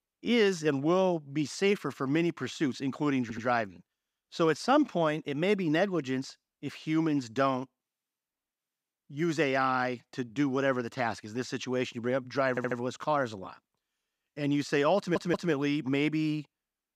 is and will be safer for many pursuits, including driving. So at some point, it may be negligence if humans don't use AI to do whatever the task is. In this situation, you bring up driverless cars a lot. And you say ultimately, maybe